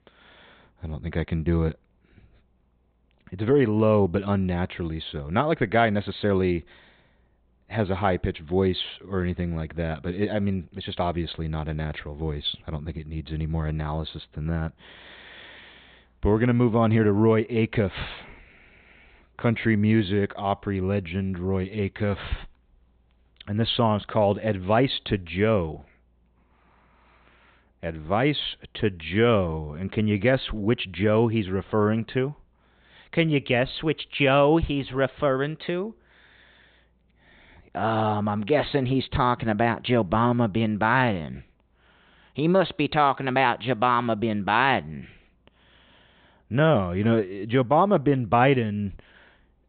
i don't think i can do it it's very low but unnaturally so not like the guy necessarily has a high pitched voice or anything like that. But it, I mean, it's just obviously not a natural voice. I don't think it needs any more analysis than that. But we're going to move on here to Roy Acuff. Country music, Opry legend, Roy Acuff. And this song's called Advice to Joe. Advice to Joe. And can you guess which Joe he's referring to? Can you guess which Joe he's referring to? Um, I'm guessing he's talking about Joe Obama bin Biden. He must be talking about Joe Obama bin Biden. No, you know, Joe Obama bin Biden